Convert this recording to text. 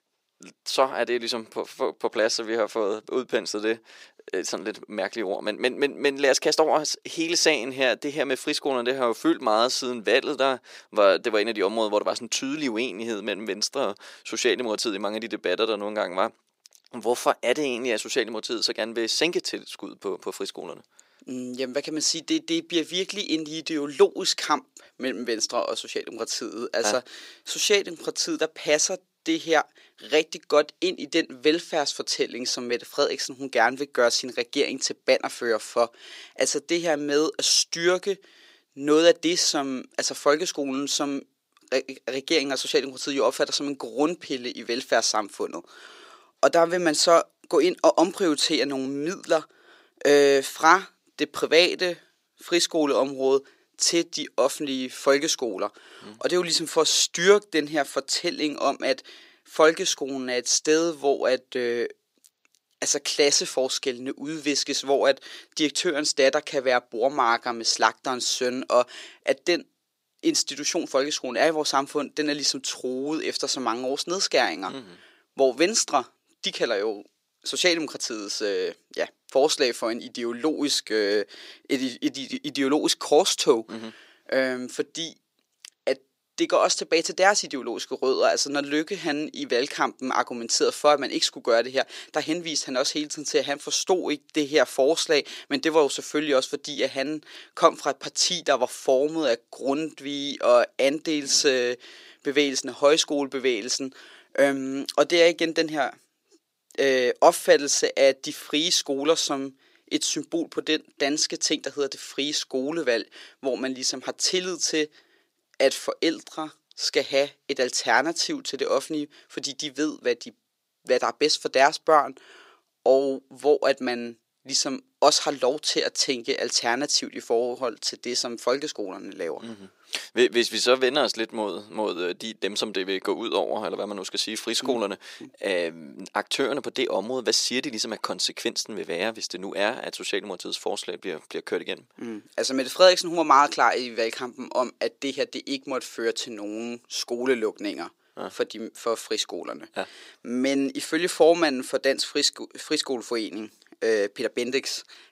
så er det ligesom på, på, på plads, at vi har fået udpenslet det. Sådan lidt mærkelige ord. Men, men, men lad os kaste over hele sagen her. Det her med friskolerne, det har jo fyldt meget siden valget. Der var, det var en af de områder, hvor der var sådan en tydelig uenighed mellem Venstre og Socialdemokratiet i mange af de debatter, der nogle gange var. Hvorfor er det egentlig, at Socialdemokratiet så gerne vil sænke tilskud på, på friskolerne? Jamen, hvad kan man sige? Det, det bliver virkelig en ideologisk kamp mellem Venstre og Socialdemokratiet. Altså, ja. Socialdemokratiet, der passer det her rigtig godt ind i den velfærdsfortælling, som Mette Frederiksen hun gerne vil gøre sin regering til banderfører for. Altså det her med at styrke noget af det, som altså folkeskolen, som regeringen og Socialdemokratiet jo opfatter som en grundpille i velfærdssamfundet. Og der vil man så gå ind og omprioritere nogle midler øh, fra det private friskoleområde, til de offentlige folkeskoler. Mm. Og det er jo ligesom for at styrke den her fortælling om, at folkeskolen er et sted, hvor at øh, altså klasseforskellene udviskes, hvor at direktørens datter kan være bormarker med slagterens søn, og at den institution, folkeskolen er i vores samfund, den er ligesom troet efter så mange års nedskæringer. Mm. Hvor Venstre, de kalder jo Socialdemokratiets. Øh, ja. Forslag for en ideologisk, et ideologisk korstog, mm-hmm. øhm, fordi at det går også tilbage til deres ideologiske rødder. Altså når løkke han i valgkampen argumenterede for at man ikke skulle gøre det her, der henviste han også hele tiden til at han forstod ikke det her forslag, men det var jo selvfølgelig også fordi at han kom fra et parti der var formet af grundtvig- og andelsbevægelsen, højskolebevægelsen, øhm, og det er igen den her opfattelse af de frie skoler som et symbol på den danske ting, der hedder det frie skolevalg, hvor man ligesom har tillid til, at forældre skal have et alternativ til det offentlige, fordi de ved, hvad, de, hvad der er bedst for deres børn, og hvor at man ligesom også har lov til at tænke alternativt i forhold til det, som folkeskolerne laver. Mm-hmm. Hvis vi så vender os lidt mod, mod de, dem, som det vil gå ud over, eller hvad man nu skal sige, friskolerne, mm-hmm. øh, aktørerne på det område, hvad siger de ligesom, at konsekvensen vil være, hvis det nu er, at socialdemokratiets forslag bliver, bliver kørt igennem? Mm-hmm. Altså Mette Frederiksen, hun var meget klar i valgkampen om, at det her det ikke måtte føre til nogen skolelukninger ja. for, de, for friskolerne. Ja. Men ifølge formanden for Dansk Frisk- Friskoleforening, Peter Bendix,